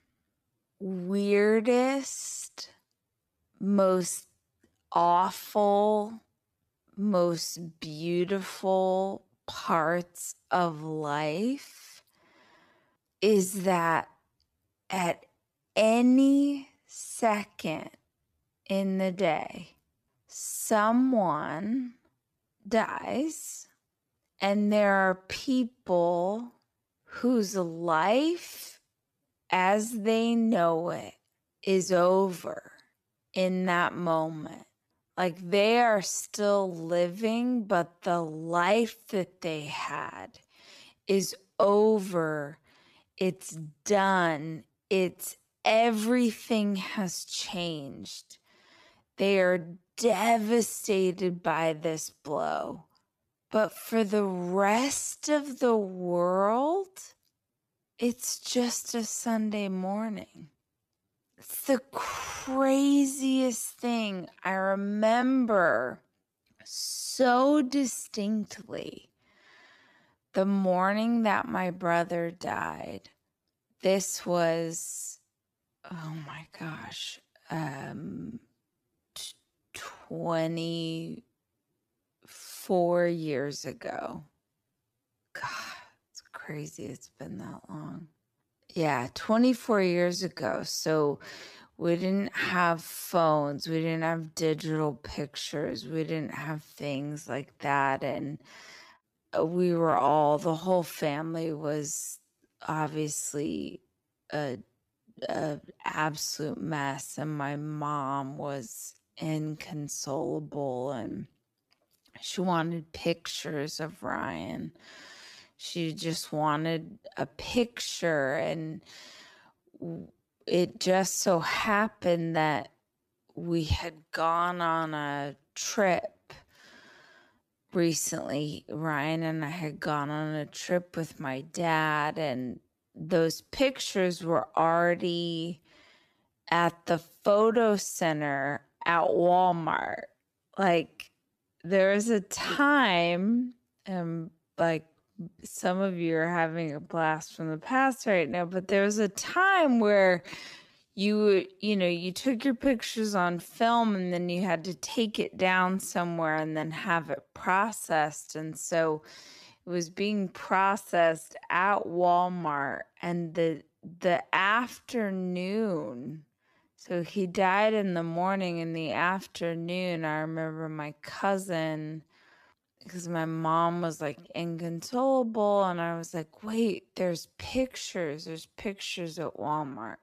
Weirdest, most awful, most beautiful parts of life is that at any second in the day, someone dies, and there are people whose life, as they know it, is over in that moment. Like they are still living, but the life that they had is over. It's done. It's everything has changed they are devastated by this blow but for the rest of the world it's just a sunday morning it's the craziest thing i remember so distinctly the morning that my brother died this was oh my gosh um, 24 years ago god it's crazy it's been that long yeah 24 years ago so we didn't have phones we didn't have digital pictures we didn't have things like that and we were all the whole family was obviously a, a absolute mess and my mom was inconsolable and she wanted pictures of ryan she just wanted a picture and it just so happened that we had gone on a trip recently ryan and i had gone on a trip with my dad and those pictures were already at the photo center at walmart like there is a time and like some of you are having a blast from the past right now but there was a time where you were, you know you took your pictures on film and then you had to take it down somewhere and then have it processed and so it was being processed at Walmart and the the afternoon so he died in the morning in the afternoon I remember my cousin because my mom was like inconsolable and I was like wait there's pictures there's pictures at Walmart